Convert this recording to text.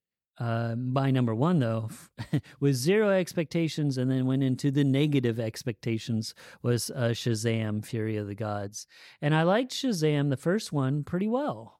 Uh, my number one, though, with zero expectations and then went into the negative expectations was uh, Shazam Fury of the Gods. And I liked Shazam, the first one, pretty well